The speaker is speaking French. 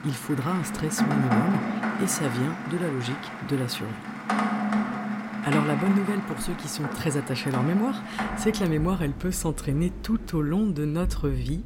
il faudra un stress minimum, et ça vient de la logique de la survie. Alors la bonne nouvelle pour ceux qui sont très attachés à leur mémoire, c'est que la mémoire elle peut s'entraîner tout au long de notre vie,